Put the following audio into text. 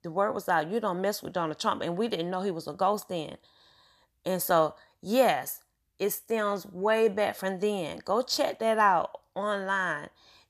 the word was out. You don't mess with Donald Trump and we didn't know he was a ghost then. And so, yes, it stems way back from then. Go check that out online